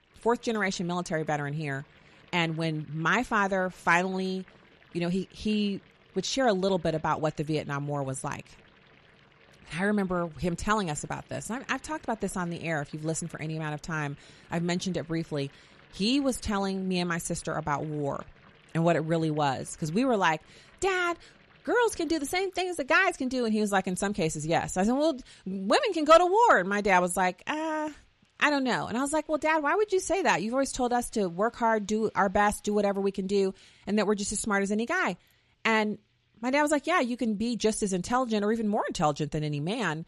fourth generation military veteran here, and when my father finally, you know, he he would share a little bit about what the Vietnam War was like. I remember him telling us about this. And I've, I've talked about this on the air. If you've listened for any amount of time, I've mentioned it briefly. He was telling me and my sister about war and what it really was. Cause we were like, dad, girls can do the same things that guys can do. And he was like, in some cases, yes. I said, well, women can go to war. And my dad was like, ah, uh, I don't know. And I was like, well, dad, why would you say that? You've always told us to work hard, do our best, do whatever we can do and that we're just as smart as any guy. And. My dad was like, "Yeah, you can be just as intelligent or even more intelligent than any man,